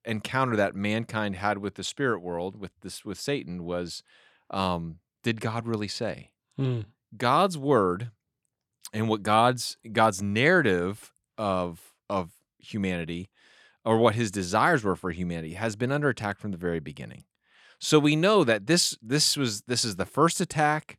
uh encounter that mankind had with the spirit world with this with satan was um did god really say hmm. god's word and what god's god's narrative of of humanity or what his desires were for humanity has been under attack from the very beginning so we know that this this was this is the first attack